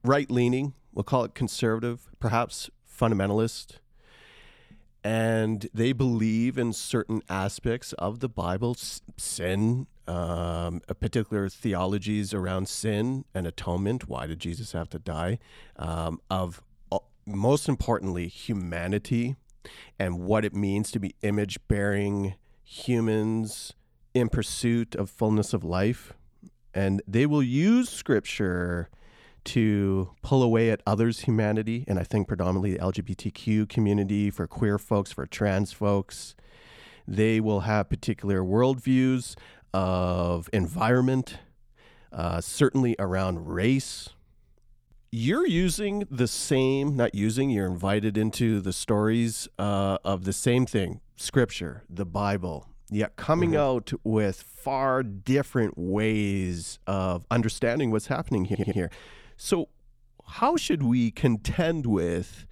right-leaning We'll call it conservative, perhaps fundamentalist. And they believe in certain aspects of the Bible, sin, um, particular theologies around sin and atonement. Why did Jesus have to die? Um, of most importantly, humanity and what it means to be image bearing humans in pursuit of fullness of life. And they will use scripture. To pull away at others' humanity, and I think predominantly the LGBTQ community, for queer folks, for trans folks. They will have particular worldviews of environment, uh, certainly around race. You're using the same, not using, you're invited into the stories uh, of the same thing, scripture, the Bible, yet coming mm-hmm. out with far different ways of understanding what's happening here. So, how should we contend with